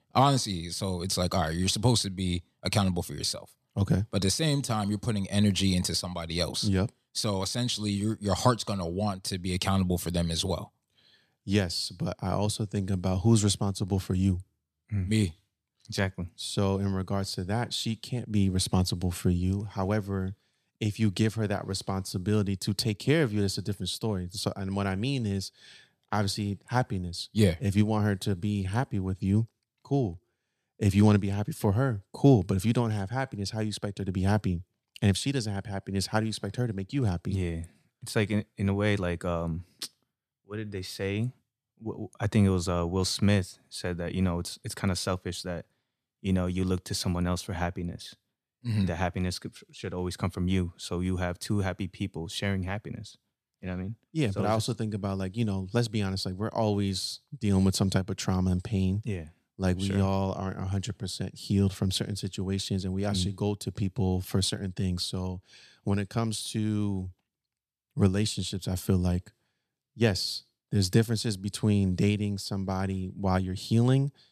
Honestly, so it's like, all right, you're supposed to be accountable for yourself. Okay. But at the same time, you're putting energy into somebody else. Yep. So, essentially, your heart's gonna want to be accountable for them as well. Yes, but I also think about who's responsible for you, mm. me. Exactly. So, in regards to that, she can't be responsible for you. However, if you give her that responsibility to take care of you, it's a different story. So, and what I mean is, obviously, happiness. Yeah. If you want her to be happy with you, cool. If you want to be happy for her, cool. But if you don't have happiness, how do you expect her to be happy? And if she doesn't have happiness, how do you expect her to make you happy? Yeah. It's like in, in a way, like um, what did they say? I think it was uh, Will Smith said that you know it's it's kind of selfish that you know you look to someone else for happiness mm-hmm. that happiness should always come from you so you have two happy people sharing happiness you know what I mean yeah so but i also just, think about like you know let's be honest like we're always dealing with some type of trauma and pain yeah like we sure. all aren't 100% healed from certain situations and we actually mm-hmm. go to people for certain things so when it comes to relationships i feel like yes there's differences between dating somebody while you're healing